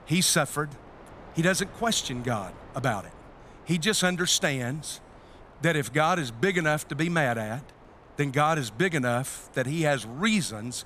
He suffered. He doesn't question God about it, he just understands that if God is big enough to be mad at, then God is big enough that He has reasons